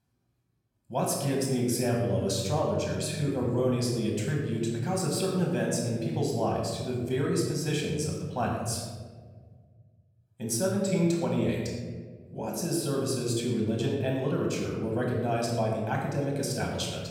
watts gives the example of astrologers who erroneously attribute the cause of certain events in people's lives to the various positions of the planets. in seventeen twenty eight watts's services to religion and literature were recognized by the academic establishment